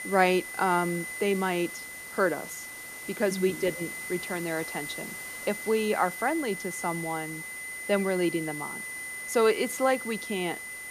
right, um, they might hurt us because mm-hmm. we didn't return their attention. If we are friendly to someone, then we're leading them on. So it's like we can't